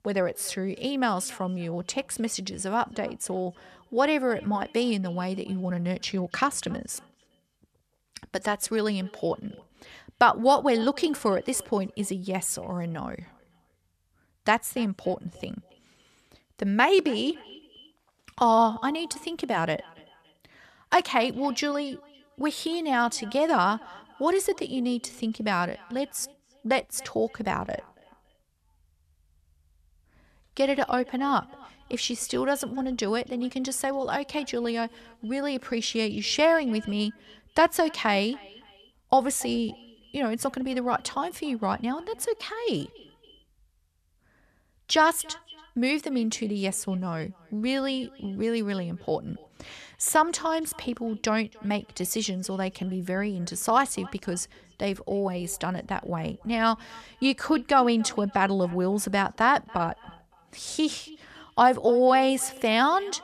whether it's through emails from you or text messages of updates or whatever it might be in the way that you want to nurture your customers. But that's really important. But what we're looking for at this point is a yes or a no. That's the important thing. The maybe, oh, I need to think about it. Okay, well, Julie, we're here now together. What is it that you need to think about it? Let's, let's talk about it. Get her to open up. If she still doesn't want to do it, then you can just say, Well, okay, Julia, really appreciate you sharing with me. That's okay. Obviously, you know, it's not going to be the right time for you right now, and that's okay. Just move them into the yes or no. Really, really, really important. Sometimes people don't make decisions or they can be very indecisive because they've always done it that way. Now, you could go into a battle of wills about that, but he, I've always found